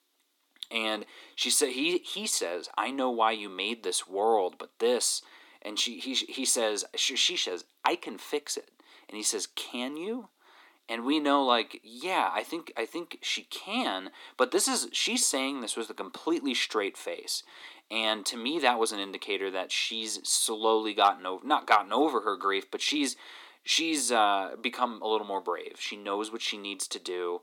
And she said, he he says, I know why you made this world, but this. And she he he says, she, she says, "I can fix it." And he says, "Can you?" And we know like, yeah, I think I think she can. But this is she's saying this was a completely straight face. And to me, that was an indicator that she's slowly gotten over, not gotten over her grief, but she's she's uh, become a little more brave. She knows what she needs to do.